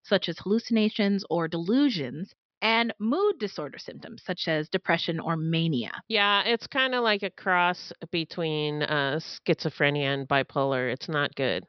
such as hallucinations or delusions, and mood disorder symptoms, such as depression or mania. Yeah, it's kind of like a cross between uh, schizophrenia and bipolar. It's not good.